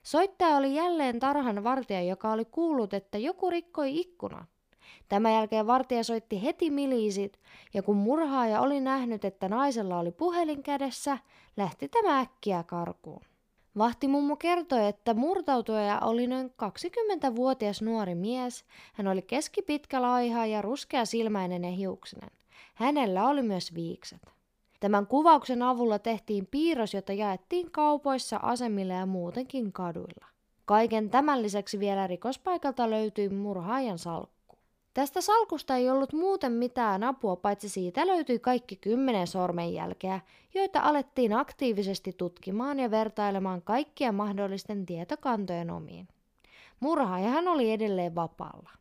Soittaja oli jälleen tarhan vartija, joka oli kuullut, että joku rikkoi ikkuna. Tämän jälkeen vartija soitti heti miliisit ja kun murhaaja oli nähnyt, että naisella oli puhelin kädessä, lähti tämä äkkiä karkuun. Vahtimummo kertoi, että murtautuja oli noin 20-vuotias nuori mies. Hän oli keskipitkä laiha ja ruskea silmäinen ja hiuksinen. Hänellä oli myös viikset. Tämän kuvauksen avulla tehtiin piirros, jota jaettiin kaupoissa, asemilla ja muutenkin kaduilla. Kaiken tämän lisäksi vielä rikospaikalta löytyi murhaajan salkku. Tästä salkusta ei ollut muuten mitään apua, paitsi siitä löytyi kaikki kymmenen sormenjälkeä, joita alettiin aktiivisesti tutkimaan ja vertailemaan kaikkia mahdollisten tietokantojen omiin. hän oli edelleen vapaalla.